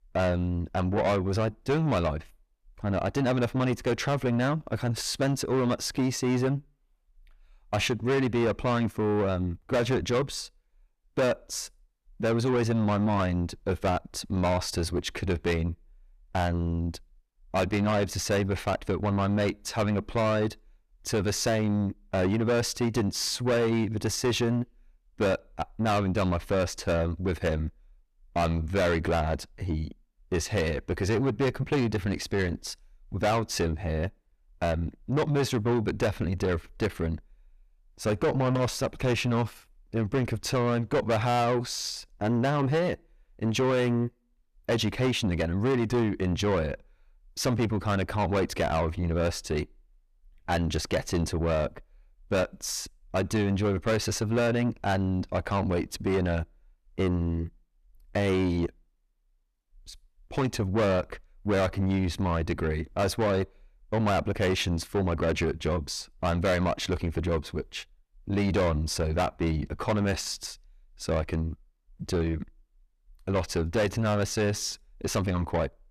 and what i was i doing with my life kind of i didn't have enough money to go traveling now i kind of spent it all on that ski season i should really be applying for um, graduate jobs. but there was always in my mind of that master's which could have been. and i'd be naive to say the fact that one of my mates having applied to the same uh, university didn't sway the decision. but now having done my first term with him, i'm very glad he is here because it would be a completely different experience without him here. Um, not miserable, but definitely diff- different. So I got my master's application off in the brink of time, got the house and now I'm here enjoying education again and really do enjoy it. Some people kind of can't wait to get out of university and just get into work, but I do enjoy the process of learning and I can't wait to be in a in a point of work where I can use my degree That's why. On my applications for my graduate jobs, I'm very much looking for jobs which lead on. So that be economists, so I can do a lot of data analysis. It's something I'm quite